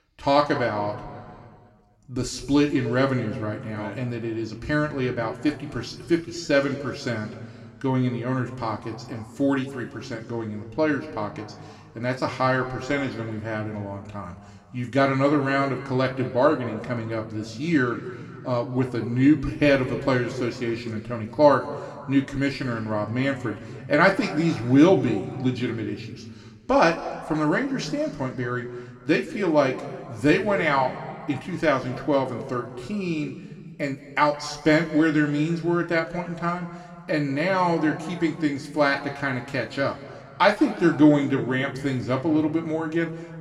talk about the split in revenues right now right. and that it is apparently about 50 57 percent Going in the owners' pockets and 43% going in the players' pockets. And that's a higher percentage than we've had in a long time. You've got another round of collective bargaining coming up this year uh, with a new head of the Players Association and Tony Clark, new commissioner and Rob Manfred. And I think these will be legitimate issues. But from the Rangers' standpoint, Barry, they feel like they went out in 2012 and 13 and outspent where their means were at that point in time. And now they're keeping things flat to kind of catch up. I think they're going to ramp things up a little bit more again.